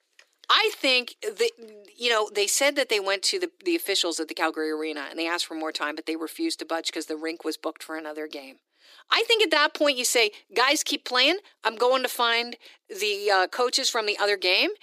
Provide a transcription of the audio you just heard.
I think that, you know, they said that they went to the, the officials at the Calgary Arena and they asked for more time, but they refused to budge because the rink was booked for another game. I think at that point you say, guys, keep playing. I'm going to find the uh, coaches from the other game